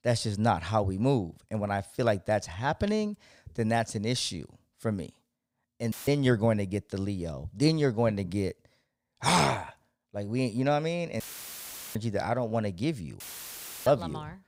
That's just not how we move. And when I feel like that's happening, then that's an issue for me. And then you're going to get the Leo. Then you're going to get, ah like we you know what I mean and energy that I don't want to give you. Yeah. love Lamar? you.